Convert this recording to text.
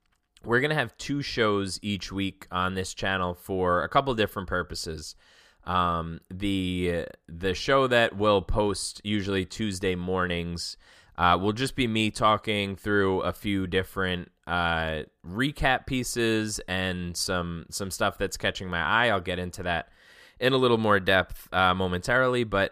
we're going to have two shows each week on this channel for a couple different purposes. Um, the The show that we'll post usually Tuesday mornings uh, will just be me talking through a few different uh recap pieces and some some stuff that's catching my eye I'll get into that in a little more depth uh momentarily but